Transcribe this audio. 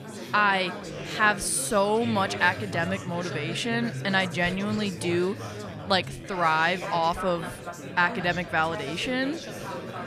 i have so much academic motivation and i genuinely do like thrive off of academic validation